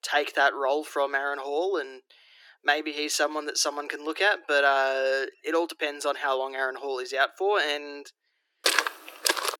take that role from Aaron Hall, and maybe he's someone that someone can look at, but uh it all depends on how long Aaron Hall is out for and